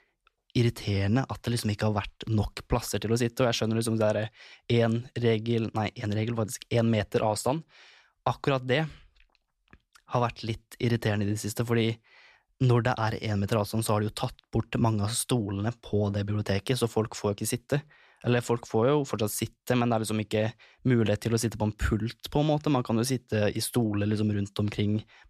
irriterende at det liksom ikke har vært nok plasser til å sitte, og jeg skjønner liksom at det derre én regel, nei, én regel, faktisk, én meter avstand. Akkurat det har vært litt irriterende i det siste, fordi når det er én meter avstand, så har de jo tatt bort mange av stolene på det biblioteket, så folk får jo ikke sitte. Eller Folk får jo fortsatt sitte, men det er liksom ikke mulighet til å sitte på en pult. på en måte. Man kan jo sitte i stoler liksom, rundt omkring,